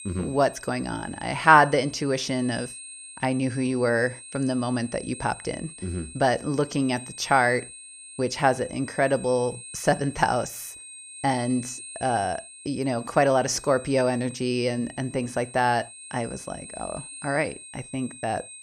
Mm-hmm. what's going on. I had the intuition of I knew who you were from the moment that you popped in. Mm-hmm. But looking at the chart which has an incredible 7th house and uh you know, quite a lot of Scorpio energy and and things like that, I was like, oh, all right. I think that